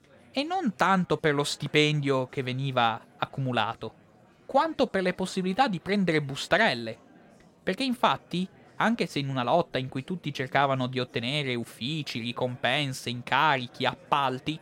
E non tanto per lo stipendio che veniva accumulato, quanto per le possibilità di prendere bustarelle. Perché infatti, anche se in una lotta in cui tutti cercavano di ottenere uffici, ricompense, incarichi, appalti,